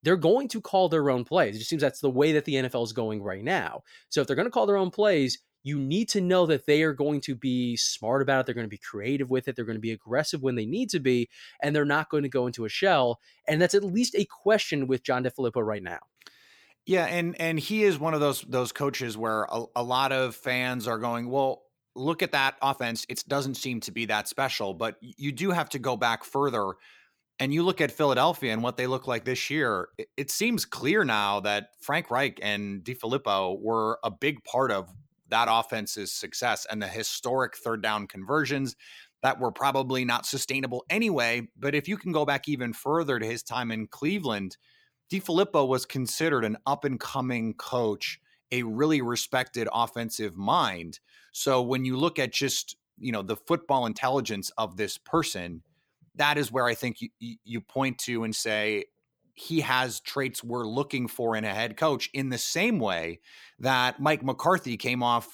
they're going to call their own plays. It just seems that's the way that the NFL is going right now. So if they're going to call their own plays, you need to know that they are going to be smart about it they're going to be creative with it they're going to be aggressive when they need to be and they're not going to go into a shell and that's at least a question with John DeFilippo right now yeah and and he is one of those those coaches where a, a lot of fans are going well look at that offense it doesn't seem to be that special but you do have to go back further and you look at Philadelphia and what they look like this year it, it seems clear now that Frank Reich and DeFilippo were a big part of that offense's success and the historic third down conversions that were probably not sustainable anyway but if you can go back even further to his time in Cleveland DeFilippo was considered an up and coming coach a really respected offensive mind so when you look at just you know the football intelligence of this person that is where i think you, you point to and say He has traits we're looking for in a head coach in the same way that Mike McCarthy came off